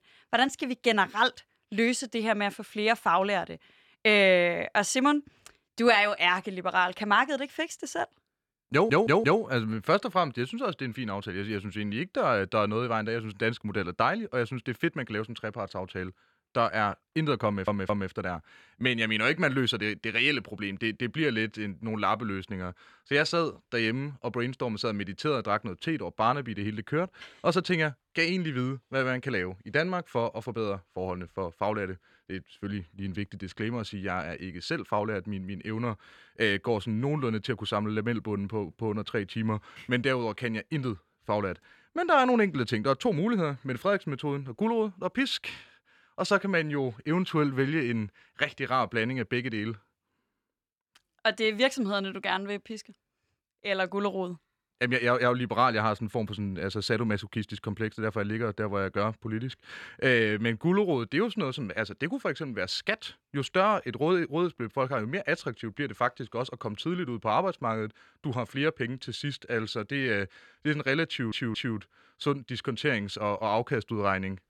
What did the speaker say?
hvordan skal vi generelt løse det her med at få flere faglærte? Øh, og Simon, du er jo ærkeliberal. Kan markedet ikke fikse det selv? Jo, altså først og fremmest, jeg synes også, det er en fin aftale. Jeg synes egentlig ikke, der er, der er noget i vejen der. Jeg synes, den danske model er dejlig, og jeg synes, det er fedt, man kan lave sådan en trepartsaftale aftale der er intet at komme efter der. Men jeg mener ikke, man løser det, det reelle problem. Det, det, bliver lidt en, nogle lappeløsninger. Så jeg sad derhjemme og brainstormede, sad og mediterede og drak noget tæt over Barnaby, det hele det kørte. Og så tænker jeg, kan jeg egentlig vide, hvad man kan lave i Danmark for at forbedre forholdene for faglærte? Det er selvfølgelig lige en vigtig disclaimer at sige, at jeg er ikke selv faglært. Min, min evner øh, går sådan nogenlunde til at kunne samle lamelbunden på, på under tre timer. Men derudover kan jeg intet faglært. Men der er nogle enkelte ting. Der er to muligheder. med frederiksen og guldrådet og pisk. Og så kan man jo eventuelt vælge en rigtig rar blanding af begge dele. Og det er virksomhederne, du gerne vil piske? Eller gulderrode? Jamen, jeg, jeg, er jo liberal. Jeg har sådan en form på for sådan altså sadomasochistisk kompleks, og derfor jeg ligger der, hvor jeg gør politisk. Øh, men gulderådet, det er jo sådan noget som... Altså, det kunne for eksempel være skat. Jo større et råd, folk har, jo mere attraktivt bliver det faktisk også at komme tidligt ud på arbejdsmarkedet. Du har flere penge til sidst. Altså, det er, det en er relativt sund diskonterings- og, og afkastudregning.